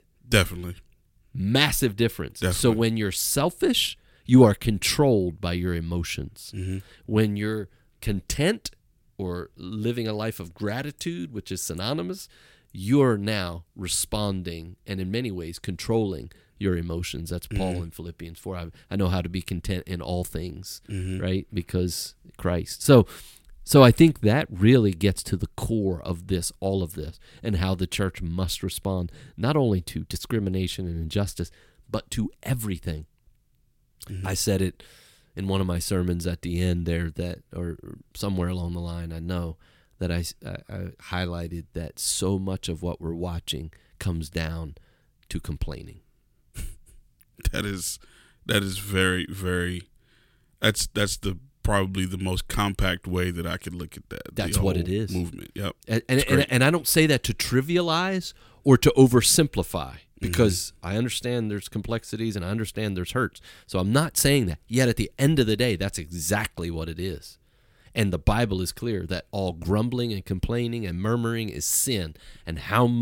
Definitely. Massive difference. Definitely. So when you're selfish, you are controlled by your emotions. Mm-hmm. When you're content or living a life of gratitude, which is synonymous, you're now responding and in many ways controlling your emotions that's mm-hmm. Paul in Philippians 4 I, I know how to be content in all things mm-hmm. right because Christ so so I think that really gets to the core of this all of this and how the church must respond not only to discrimination and injustice but to everything mm-hmm. I said it in one of my sermons at the end there that or somewhere along the line I know that I I, I highlighted that so much of what we're watching comes down to complaining that is that is very, very that's that's the probably the most compact way that I could look at that. That's the whole what it is. Movement. Yep. And and, and and I don't say that to trivialize or to oversimplify because mm-hmm. I understand there's complexities and I understand there's hurts. So I'm not saying that. Yet at the end of the day, that's exactly what it is. And the Bible is clear that all grumbling and complaining and murmuring is sin. And how